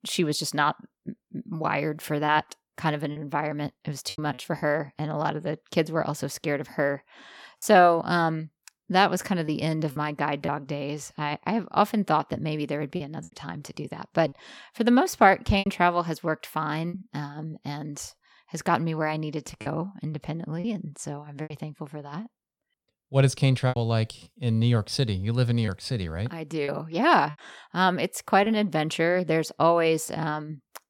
she was just not wired for that kind of an environment it was too much for her and a lot of the kids were also scared of her so um that was kind of the end of my guide dog days I, I have often thought that maybe there would be another time to do that but for the most part cane travel has worked fine um and has gotten me where I needed to go independently and so I'm very thankful for that what is cane travel like in New York City you live in New York City right I do yeah um it's quite an adventure there's always um